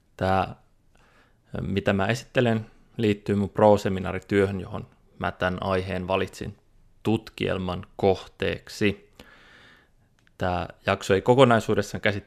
Tämä, mitä mä esittelen, liittyy mun pro-seminaarityöhön, johon mä tämän aiheen valitsin tutkielman kohteeksi. Tämä jakso ei kokonaisuudessaan